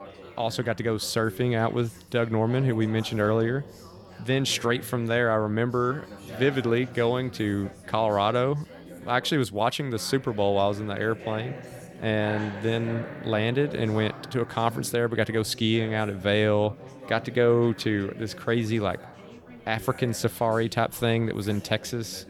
Also got to go surfing out with Doug Norman who we mentioned earlier. Then straight from there, I remember vividly going to Colorado. Actually was watching the Super Bowl while I was in the airplane and then landed and went to a conference there. We got to go skiing out at Vail. Got to go to this crazy like African safari type thing that was in Texas.